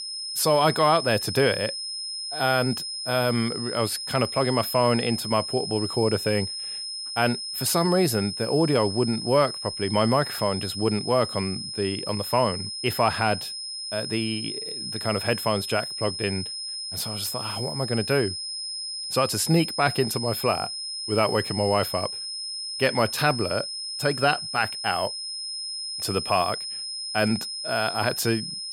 So I go out there to do it, and um, I was kind of plugging my phone into my portable recorder thing, and for some reason the audio wouldn't work properly. My microphone just wouldn't work on the on the phone if I had uh, the the kind of headphones jack plugged in, and so I was just like, oh, "What am I going to do?" So I had to sneak back into my flat without waking my wife up, get my tablet. Take that back out to the park, and uh, I had to